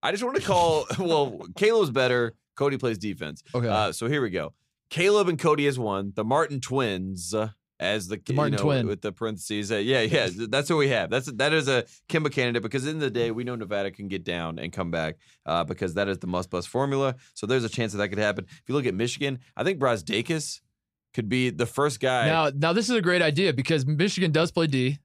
I just want to call well, Caleb's better. Cody plays defense. Okay. Uh, so here we go. Caleb and Cody has won the Martin twins uh, as the, the Martin know, twin with the parentheses. Uh, yeah. Yeah. Yes. That's what we have. That's that is a Kimba candidate because in the, the day we know Nevada can get down and come back uh, because that is the must bus formula. So there's a chance that that could happen. If you look at Michigan, I think Braz Dacus could be the first guy. Now, now, this is a great idea because Michigan does play D.